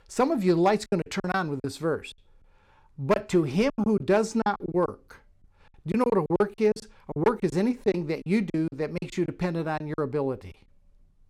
Some of you the lights going to turn on with this verse. But to him who does not work, do you know what a work is? A work is anything that you do that makes you dependent on your ability.